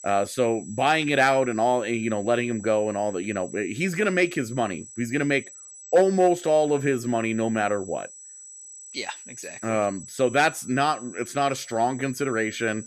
so buying it out and all, you know, letting him go and all that, you know, he's going to make his money. He's going to make almost all of his money no matter what. Yeah, exactly. Um, so that's not it's not a strong consideration.